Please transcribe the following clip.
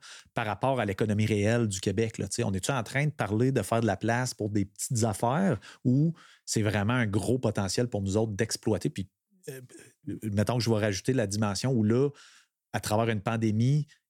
par rapport à l'économie réelle du Québec? Là, on est-tu en train de parler de faire de la place pour des petites affaires ou c'est vraiment un gros potentiel pour nous autres d'exploiter? Puis Mettons que je vais rajouter la dimension où là, à travers une pandémie,